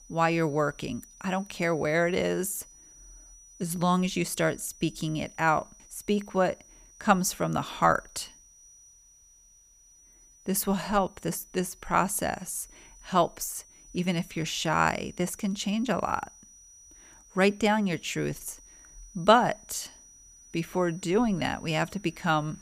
while you're working. I don't care where it is, as long as you start speaking it out. Speak what comes from the heart. This will help. This, this process helps even if you're shy. This can change a lot. Write down your truths, but before doing that we have to become